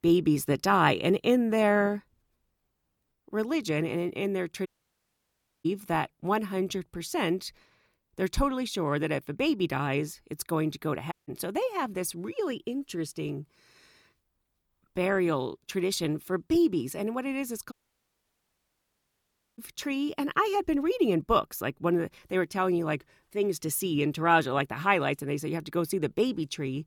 babies that die. And in their religion and in, in their tradition, believe that 100% they're totally sure that if a baby dies, it's going to go to heaven. So they have this really interesting. Burial tradition for babies, and what it is is called grave tree. And I had been reading in books like one of they were telling you like things to see in Taraja, like the highlights, and they said you have to go see the baby tree.